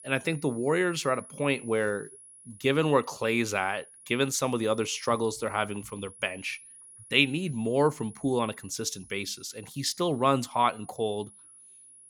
and i think the warriors are at a point where given where clay's at given some of the other struggles they're having from their bench they need more from Pool on a consistent basis, and he still runs hot and cold,